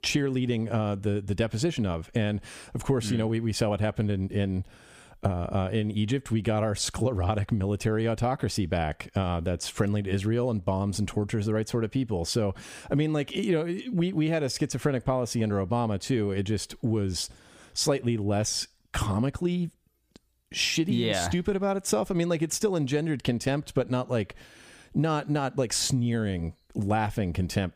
cheerleading uh, the the deposition of, and of course mm-hmm. you know we, we saw what happened in in uh, uh, in Egypt. We got our sclerotic military autocracy back uh, that's friendly to Israel and bombs and tortures the right sort of people. So I mean like you know we we had a schizophrenic policy under Obama too. It just was slightly less comically. Shitty yeah. and stupid about itself. I mean, like it's still engendered contempt, but not like, not not like sneering, laughing